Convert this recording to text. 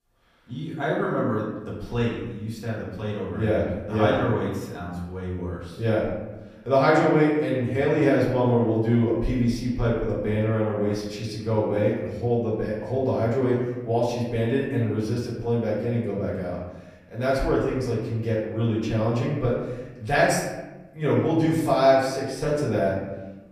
You, I remember the plate. You used to have the plate over Yeah. The yeah. hydro weight sounds way worse. Yeah. The hydro weight and Haley has one where we'll do a PVC pipe with a band around her waist, and she's to go away and hold the ba- hold the hydro weight while she's banded and resist it pulling back in and go back out, and that's where things like can get really challenging. But that's you know we'll do five six sets of that,